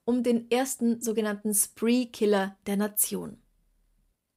um den ersten sogenannten Spree Killer der Nation.